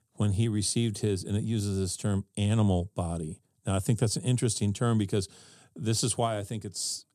when he received his and it uses this term animal body now i think that's an interesting term because this is why i think it's